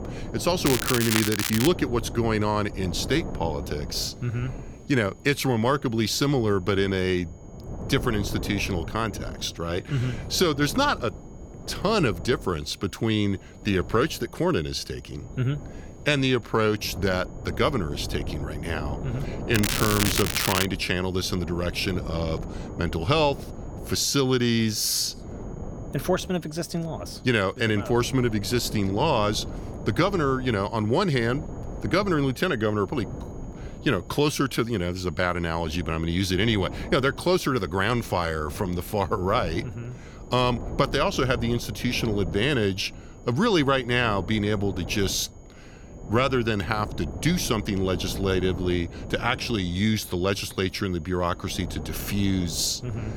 it's also occurring to me that if you look at what's going on in state politics, mm-hmm. you know, it's remarkably similar, but in a different institutional context, right? Mm-hmm. So there's not a Ton of difference between the approach that Cornyn is taking mm-hmm. and the approach that the governor is taking right now mm-hmm. in terms of trying to channel this in the direction of mental health, facilities, enforcement of existing laws. You know, and amount. enforcement of existing laws. The governor, you know, on one hand, the governor and lieutenant governor are probably, you know, closer to, you know, this is a bad analogy, but I'm going to use it anyway. You know, they're closer to the ground fire from the far right. Mm-hmm. Um, but they also have the institutional advantage of really right now being able to just, rather than have to do something legislatively, to actually use the legislature and the bureaucracy to diffuse, mm-hmm.